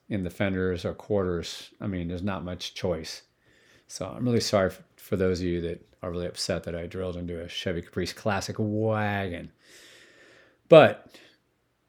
in the fenders or quarters, I mean, there's not much choice. So I'm really sorry. If, for those of you that are really upset that I drilled into a Chevy Caprice Classic wagon, but